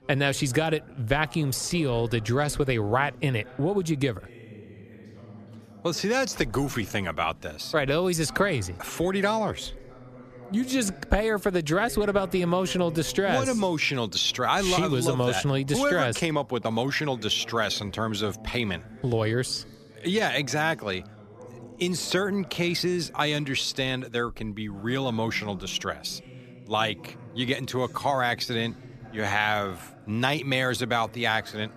and now she's got it vacuum sealed, a dress with a rat in it. What would you give her? Well, see, that's the goofy thing about this. Right, it always is crazy. Forty dollars. You just pay her for the dress. What about the emotional distress? What emotional distress? I she love She was love emotionally that. distressed. Whoever came up with emotional distress in terms of payment? Lawyers? Yeah, exactly. In certain cases, I understand there can be real emotional distress. Like you get into a car accident, you have nightmares about the accident.